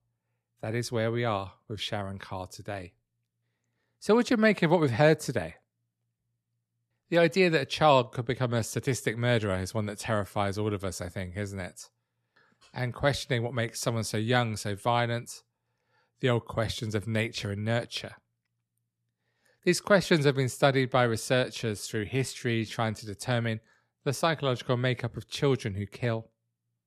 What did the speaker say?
that is where we are with Sharon Carr today so what do you make of what we've heard today? the idea that a child could become a statistic murderer is one that terrifies all of us, i think, isn't it? and questioning what makes someone so young, so violent, the old questions of nature and nurture. these questions have been studied by researchers through history trying to determine the psychological makeup of children who kill.